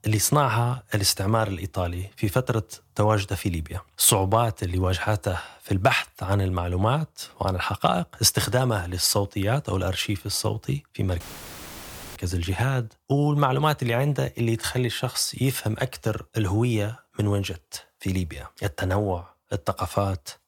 اللي صنعها الاستعمار الإيطالي في فترة تواجده في ليبيا الصعوبات اللي واجهته في البحث عن المعلومات وعن الحقائق استخدامه للصوتيات أو الأرشيف الصوتي في مركز الجهاد والمعلومات اللي عنده اللي تخلي الشخص يفهم أكثر الهوية من وين جت في ليبيا؟ التنوع، الثقافات،